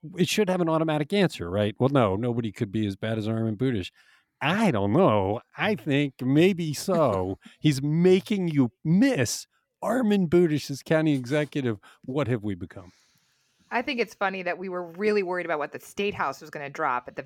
it should have an automatic answer, right? Well, no, nobody could be as bad as Armin Budish. I don't know. I think maybe so. He's making you miss Armin as county executive. What have we become? I think it's funny that we were really worried about what the state house was going to drop at the